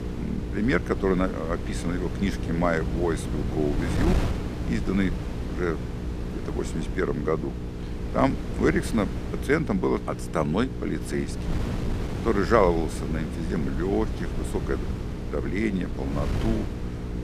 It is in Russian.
пример, который описан в его книжке «My voice will go with you», изданный уже где-то в 1981 году. Там у Эриксона пациентом был отставной полицейский, который жаловался на эмфизем легких, высокое давление, полноту,